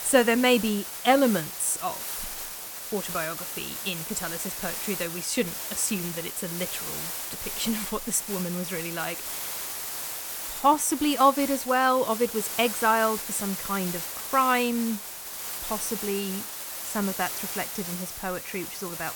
So there may be elements of. Autobiography in Catullus's poetry, though we shouldn't assume that it's a literal depiction of what this woman was really like. Possibly Ovid as well. Ovid was exiled for some kind of crime. Possibly some of that's reflected in his poetry, which is all